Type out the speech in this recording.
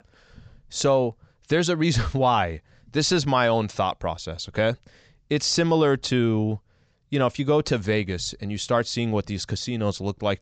So there's a reason why. This is my own thought process. Okay. It's similar to, you know, if you go to Vegas and you start seeing what these casinos looked like